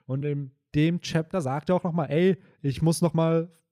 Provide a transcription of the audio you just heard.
Und im dem Chapter sagt er auch nochmal, ey, ich muss nochmal,